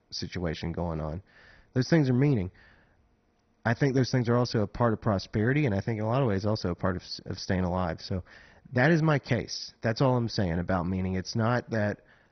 situation going on those things are meaning i think those things are also a part of prosperity and i think in a lot of ways also a part of of staying alive so that is my case that's all i'm saying about meaning it's not that